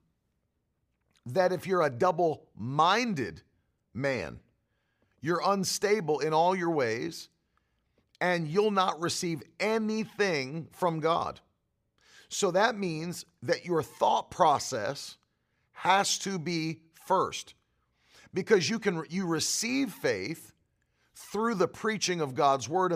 that if you're a double minded man, you're unstable in all your ways and you'll not receive anything from god so that means that your thought process has to be first because you can you receive faith through the preaching of god's word